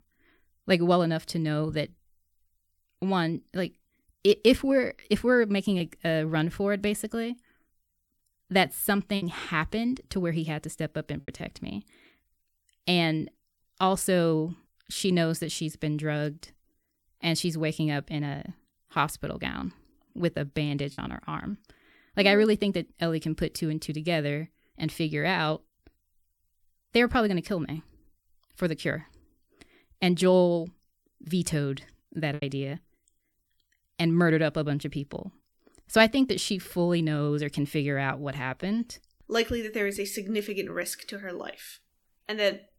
like well enough to know that one, like if we're if we're making a, a run for it basically, that something happened to where he had to step up and protect me. And also she knows that she's been drugged and she's waking up in a hospital gown with a bandage on her arm. Like I really think that Ellie can put two and two together and figure out they were probably gonna kill me for the cure. And Joel vetoed that idea. And murdered up a bunch of people, so I think that she fully knows or can figure out what happened. Likely that there is a significant risk to her life, and that